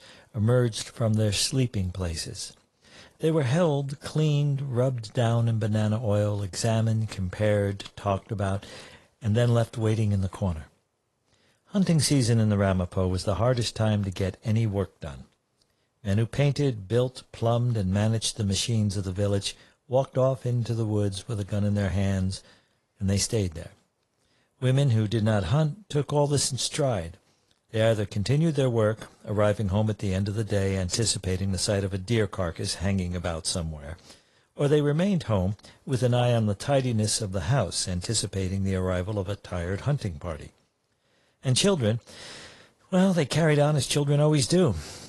emerged from their sleeping places. They were held, cleaned, rubbed down in banana oil, examined, compared, talked about, and then left waiting in the corner. Hunting season in the Ramapo was the hardest time to get any work done. Men who painted, built, plumbed, and managed the machines of the village walked off into the woods with a gun in their hands, and they stayed there. Women who did not hunt took all this in stride. They either continued their work, arriving home at the end of the day anticipating the sight of a deer carcass hanging about somewhere, or they remained home with an eye on the tidiness of the house anticipating the arrival of a tired hunting party. And children-well, they carried on as children always do.